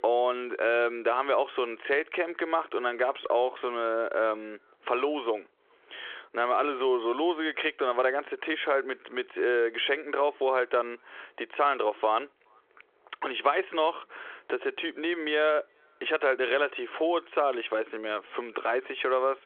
Mhm. Und ähm, da haben wir auch so ein Zeltcamp gemacht und dann gab es auch so eine ähm, Verlosung. Und dann haben wir alle so, so lose gekriegt und dann war der ganze Tisch halt mit, mit äh, Geschenken drauf, wo halt dann die Zahlen drauf waren. Und ich weiß noch, dass der Typ neben mir, ich hatte halt eine relativ hohe Zahl, ich weiß nicht mehr, 35 oder was,